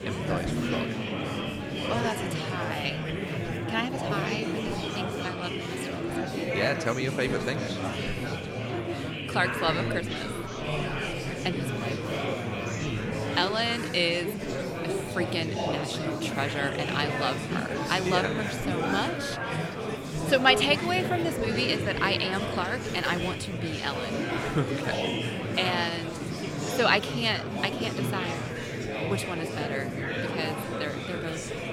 empathize with mm. clark oh that's a tie can i have a tie for the, the things that i love the most about this movie yeah tell me your favorite things clark's love of christmas and his wife mm. ellen is a freaking national treasure and i love her i yeah. love her so much so, my takeaway from this movie is that I am Clark, and I want to be Ellen. okay. and so i can't I can't decide which one is better because they're they're both